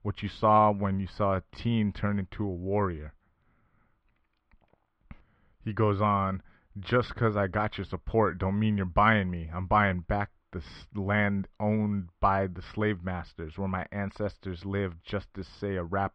what you saw when you saw a teen turn into a warrior he goes on just cause I got your support don't mean you're buying me I'm buying back the land owned by the slave masters where my ancestors lived just to say a